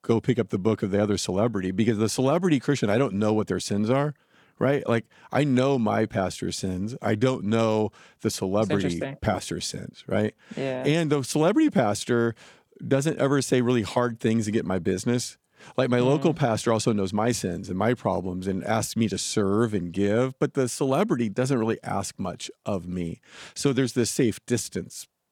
go pick up the book of the other celebrity because the celebrity Christian, I don't know what their sins are. Right. Like I know my pastor's sins, I don't know the celebrity pastor's sins. Right. Yeah. And the celebrity pastor, doesn't ever say really hard things to get my business. Like my mm. local pastor also knows my sins and my problems and asks me to serve and give, but the celebrity doesn't really ask much of me. So there's this safe distance